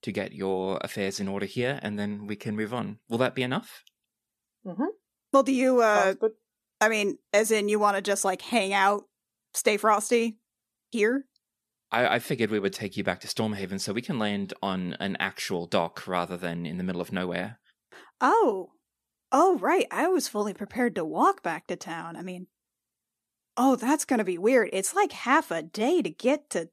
to get your affairs in order here and then we can move on. Will that be enough? Mhm. Well do you uh I mean as in you want to just like hang out stay frosty here? I I figured we would take you back to Stormhaven so we can land on an actual dock rather than in the middle of nowhere. Oh. Oh right. I was fully prepared to walk back to town. I mean Oh, that's going to be weird. It's like half a day to get to